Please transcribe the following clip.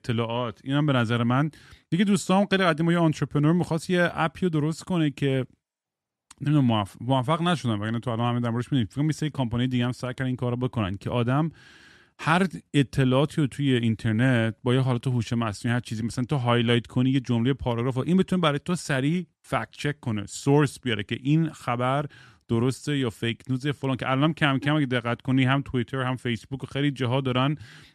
اطلاعات این هم به نظر من دیگه دوستان هم قیل قدیم یه انترپنور میخواست یه اپی رو درست کنه که نه نه ما واقعا تو الان همین دروش میبینیم فکر می کمپانی هم سعی کردن این کارا بکنن که آدم هر اطلاعاتی رو توی اینترنت با یه حالت هوش مصنوعی هر چیزی مثلا تو هایلایت کنی یه جمله پاراگراف این بتونه برای تو سریع فکت چک کنه سورس بیاره که این خبر درسته یا فیک نیوز فلان که الان هم کم کم اگه دقت کنی هم توییتر هم فیسبوک و خیلی جاها دارن